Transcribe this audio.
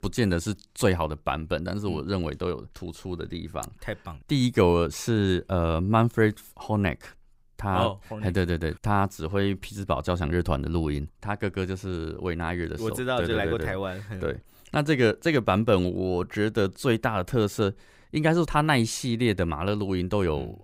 不见得是最好的版本，但是我认为都有突出的地方。太棒了！第一个是呃，Manfred Hornak。他，哦、对对对，他指挥匹兹堡交响乐团的录音，他哥哥就是维纳乐的，我知道，對對對對對就来过台湾。对，那这个这个版本，我觉得最大的特色，应该是他那一系列的马乐录音都有